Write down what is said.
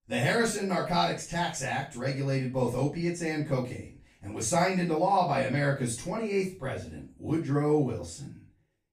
The Harrison Narcotics Tax Act regulated both opiates and cocaine and was signed into law by America's 28th president, Woodrow Wilson.